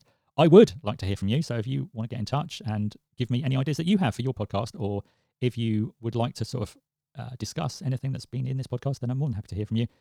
I would like to hear from you so if you want to get in touch and give me any ideas that you have for your podcast or if you would like to sort of uh, discuss anything that's been in this podcast then I'm more than happy to hear from you.